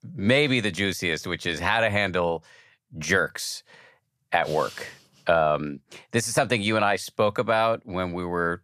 maybe the juiciest, which is how to handle jerks at work. Um, this is something you and I spoke about when we were